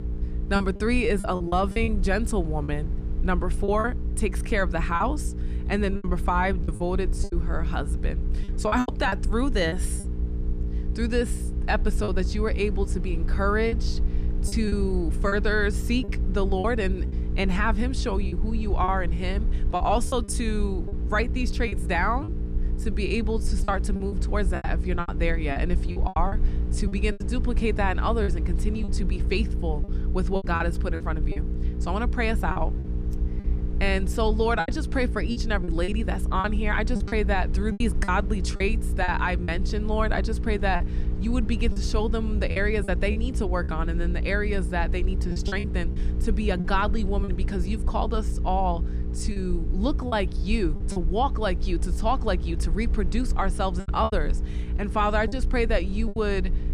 Number 3 is a loving, gentle woman. Number 4 takes care of the house, and then number 5 devoted to her husband. So I hope that through this through this episode that you were able to be encouraged to further seek the Lord and and have him show you who you are in him, but also to write these traits down. To be able to start to move towards that if you're not there yet. And if you are to begin to duplicate that in others and continue to be faithful with what God has put in front of you. So I want to pray us out. And so, Lord, I just pray for each and every lady that's on here. I just pray that through these godly traits that I mentioned, Lord, I just pray that you would begin to show them the areas that they need to work on and then the areas that they need to strengthen to be a godly woman because you've called us all to look like you, to walk like you, to talk like you, to reproduce ourselves and others. And Father, I just pray that you would